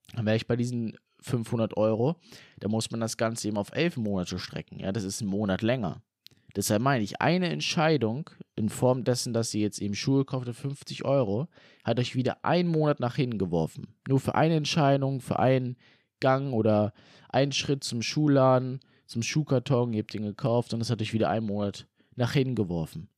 dann wäre ich bei diesen 500 Euro, dann muss man das Ganze eben auf 11 Monate strecken. Ja, Das ist einen Monat länger. Deshalb meine ich, eine Entscheidung in Form dessen, dass ihr jetzt eben Schuhe kauft für 50 Euro, hat euch wieder einen Monat nach hinten geworfen. Nur für eine Entscheidung, für einen Gang oder einen Schritt zum Schuhladen, zum Schuhkarton, ihr habt den gekauft und das hat euch wieder einen Monat nach hinten geworfen.